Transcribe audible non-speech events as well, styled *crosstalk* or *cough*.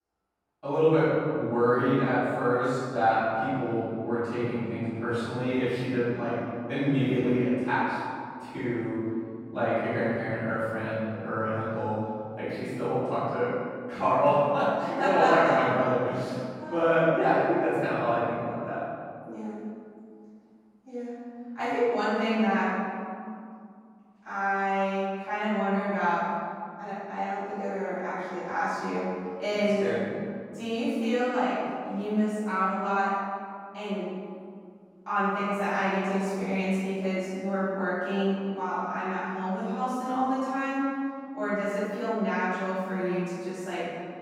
a little bit worried at first that people were taking things personally if she didn't like immediately attach to like a grandparent or a friend or an uncle, like she still won't talk to Carl. *laughs* she still won't *laughs* talk to my brother. But yeah, I think that's kind of all I think about that. Yeah, yeah. I think one thing that I kind of wonder about—I don't think I've ever actually asked you—is do you feel like you miss out a lot and? on things that I get to experience because you're working while I'm at home with Halston all the time or does it feel natural for you to just like